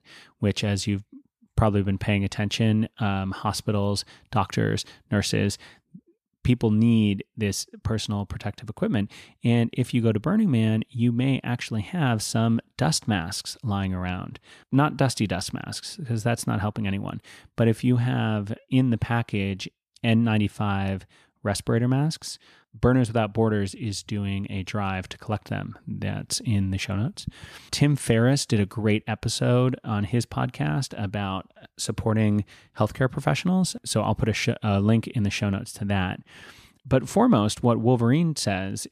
which, as you've probably been paying attention, um, hospitals, doctors, nurses, people need this personal protective equipment. And if you go to Burning Man, you may actually have some dust masks lying around, not dusty dust masks, because that's not helping anyone. But if you have in the package N95 respirator masks, Burners Without Borders is doing a drive to collect them. That's in the show notes. Tim Ferriss did a great episode on his podcast about supporting healthcare professionals. So I'll put a, sh- a link in the show notes to that. But foremost, what Wolverine says